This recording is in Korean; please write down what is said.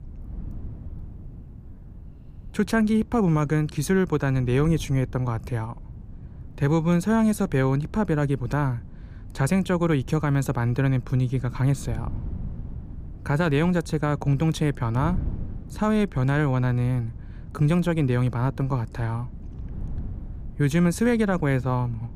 초창기 힙합 음악은 기술보다는 내용이 중요했던 것 같아요. 대부분 서양에서 배운 힙합이라기보다 자생적으로 익혀가면서 만들어낸 분위기가 강했어요. 가사 내용 자체가 공동체의 변화, 사회의 변화를 원하는 긍정적인 내용이 많았던 것 같아요. 요즘은 스웩이라고 해서 뭐